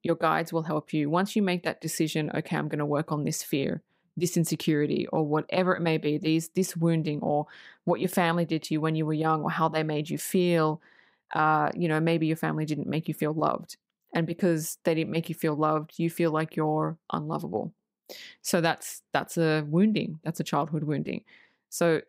Your guides will help you once you make that decision. Okay, I'm going to work on this fear, this insecurity, or whatever it may be. These this wounding, or what your family did to you when you were young, or how they made you feel. Uh, you know, maybe your family didn't make you feel loved, and because they didn't make you feel loved, you feel like you're unlovable. So that's that's a wounding. That's a childhood wounding. So